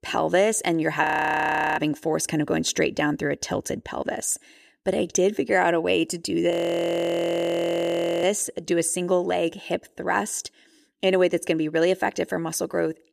pelvis and you're having force kind of going straight down through a tilted pelvis. But I did figure out a way to do this do a single leg hip thrust in a way that's going to be really effective for muscle growth